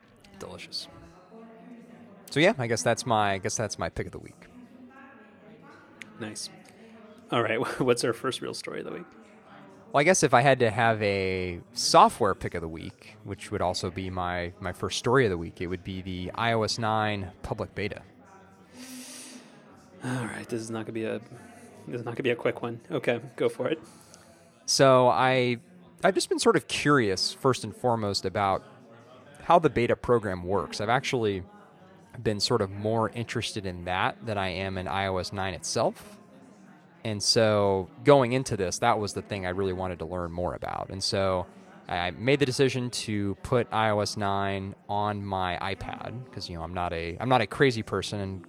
Delicious. So yeah, I guess that's my I guess that's my pick of the week. Nice. All right, what's our first real story of the week? Well, I guess if I had to have a software pick of the week, which would also be my my first story of the week, it would be the iOS 9 public beta. All right, this is not going to be a this is not going to be a quick one. Okay, go for it. So, I I've just been sort of curious first and foremost about how the beta program works. I've actually been sort of more interested in that than I am in iOS nine itself and so going into this that was the thing I really wanted to learn more about and so I made the decision to put iOS nine on my iPad because you know i'm not a I'm not a crazy person